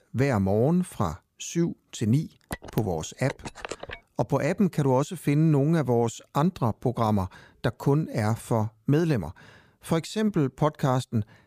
hver morgen fra 7 til 9 på vores app. Og på appen kan du også finde nogle af vores andre programmer, der kun er for medlemmer. For eksempel podcasten